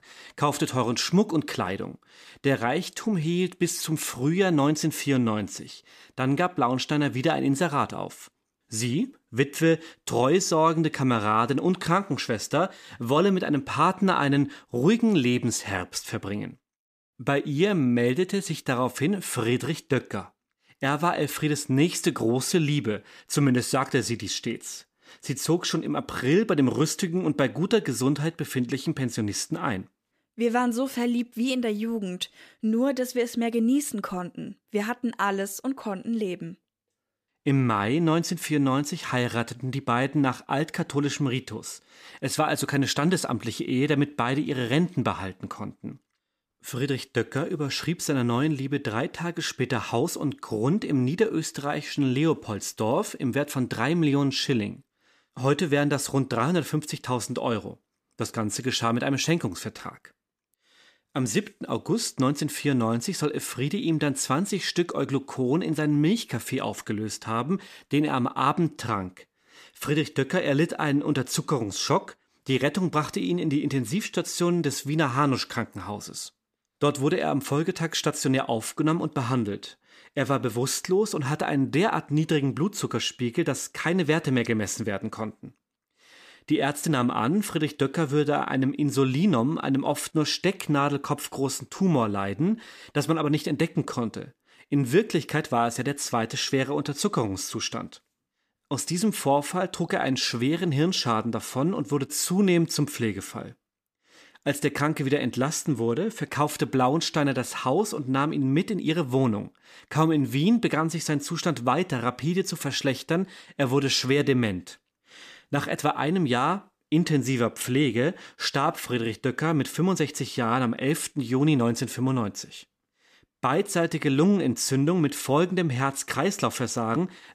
kaufte teuren Schmuck und Kleidung. Der Reichtum hielt bis zum Frühjahr 1994. Dann gab Blauensteiner wieder ein Inserat auf. Sie, Witwe, treusorgende Kameradin und Krankenschwester, wolle mit einem Partner einen ruhigen Lebensherbst verbringen. Bei ihr meldete sich daraufhin Friedrich Döcker. Er war Elfriedes nächste große Liebe. Zumindest sagte sie dies stets. Sie zog schon im April bei dem rüstigen und bei guter Gesundheit befindlichen Pensionisten ein. Wir waren so verliebt wie in der Jugend. Nur, dass wir es mehr genießen konnten. Wir hatten alles und konnten leben. Im Mai 1994 heirateten die beiden nach altkatholischem Ritus. Es war also keine standesamtliche Ehe, damit beide ihre Renten behalten konnten. Friedrich Döcker überschrieb seiner neuen Liebe drei Tage später Haus und Grund im niederösterreichischen Leopoldsdorf im Wert von drei Millionen Schilling. Heute wären das rund 350.000 Euro. Das Ganze geschah mit einem Schenkungsvertrag. Am 7. August 1994 soll Efriede ihm dann 20 Stück Euglucon in seinen Milchkaffee aufgelöst haben, den er am Abend trank. Friedrich Döcker erlitt einen Unterzuckerungsschock. Die Rettung brachte ihn in die Intensivstationen des Wiener Hanusch Krankenhauses. Dort wurde er am Folgetag stationär aufgenommen und behandelt. Er war bewusstlos und hatte einen derart niedrigen Blutzuckerspiegel, dass keine Werte mehr gemessen werden konnten. Die Ärzte nahmen an, Friedrich Döcker würde einem Insulinum, einem oft nur Stecknadelkopfgroßen Tumor leiden, das man aber nicht entdecken konnte. In Wirklichkeit war es ja der zweite schwere Unterzuckerungszustand. Aus diesem Vorfall trug er einen schweren Hirnschaden davon und wurde zunehmend zum Pflegefall. Als der Kranke wieder entlasten wurde, verkaufte Blauensteiner das Haus und nahm ihn mit in ihre Wohnung. Kaum in Wien begann sich sein Zustand weiter rapide zu verschlechtern, er wurde schwer dement. Nach etwa einem Jahr intensiver Pflege starb Friedrich Döcker mit 65 Jahren am 11. Juni 1995. Beidseitige Lungenentzündung mit folgendem Herz-Kreislaufversagen